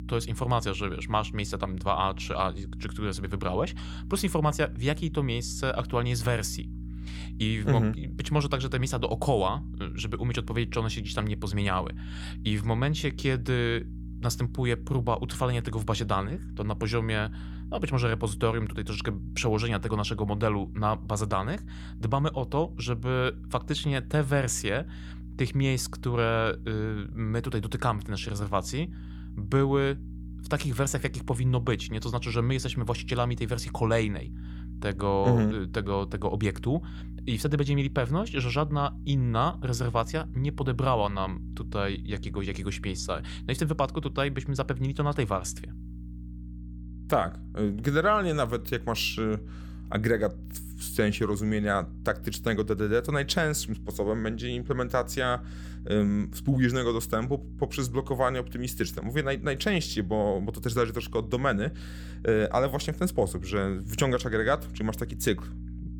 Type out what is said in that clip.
to jest informacja, że wiesz, masz miejsca tam 2A, 3A, czy które sobie wybrałeś, plus informacja, w jakiej to miejsce aktualnie jest wersji. I mhm. być może także te miejsca dookoła, żeby umieć odpowiedzieć, czy one się gdzieś tam nie pozmieniały. I w momencie, kiedy następuje próba utrwalenia tego w bazie danych, to na poziomie, no być może repozytorium, tutaj troszeczkę przełożenia tego naszego modelu na bazę danych, dbamy o to, żeby faktycznie te wersje tych miejsc, które my tutaj dotykamy w tej naszej rezerwacji, były w takich wersjach, jakich powinno być. Nie, To znaczy, że my jesteśmy właścicielami tej wersji kolejnej. Tego, mm-hmm. tego, tego obiektu. I wtedy będziemy mieli pewność, że żadna inna rezerwacja nie podebrała nam tutaj jakiegoś, jakiegoś miejsca. No i w tym wypadku tutaj byśmy zapewnili to na tej warstwie. Tak. Generalnie, nawet jak masz agregat. W sensie rozumienia taktycznego DDD, to najczęstszym sposobem będzie implementacja um, współbliżnego dostępu poprzez blokowanie optymistyczne. Mówię naj, najczęściej, bo, bo to też zależy troszkę od domeny, yy, ale właśnie w ten sposób, że wyciągasz agregat, czy masz taki cykl.